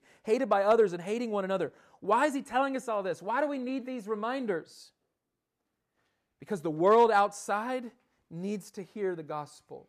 hated by others and hating one another why is he telling us all this why do we need these reminders because the world outside needs to hear the gospel